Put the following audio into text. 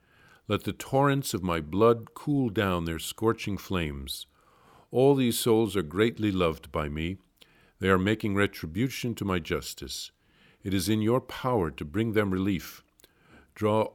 Let the torrents of my blood cool down their scorching flames. All these souls are greatly loved by me. They are making retribution to my justice. It is in your power to bring them relief. Draw